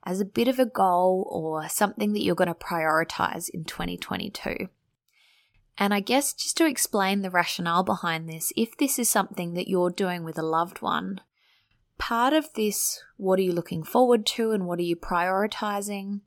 as a bit of a goal or something that you're going to prioritise in 2022. And I guess just to explain the rationale behind this, if this is something that you're doing with a loved one, part of this, what are you looking forward to and what are you prioritizing?